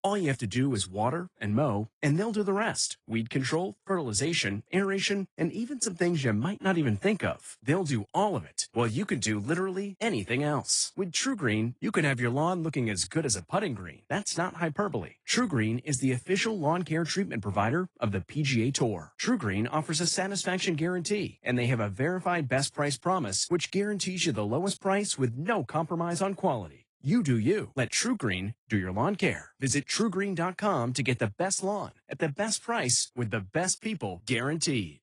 All you have to do is water and mow, and they'll do the rest: weed control, fertilization, aeration, and even some things you might not even think of. They'll do all of it, while you can do literally anything else. With True Green, you can have your lawn looking as good as a putting green. That's not hyperbole. True Green is the official lawn care treatment provider of the PGA Tour. True green offers a satisfaction guarantee, and they have a verified best price promise, which guarantees you the lowest price with no compromise on quality. You do you. Let True Green do your lawn care. Visit truegreen.com to get the best lawn at the best price with the best people